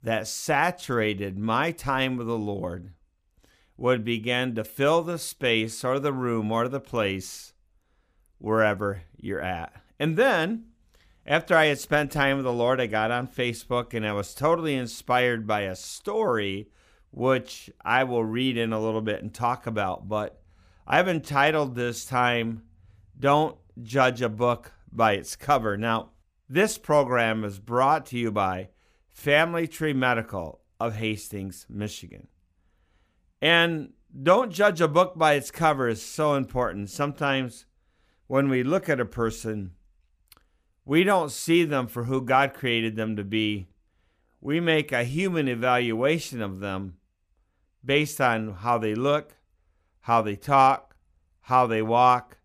that saturated my time with the Lord. Would begin to fill the space or the room or the place wherever you're at. And then, after I had spent time with the Lord, I got on Facebook and I was totally inspired by a story, which I will read in a little bit and talk about. But I've entitled this time, Don't Judge a Book by Its Cover. Now, this program is brought to you by Family Tree Medical of Hastings, Michigan. And don't judge a book by its cover is so important. Sometimes when we look at a person, we don't see them for who God created them to be. We make a human evaluation of them based on how they look, how they talk, how they walk,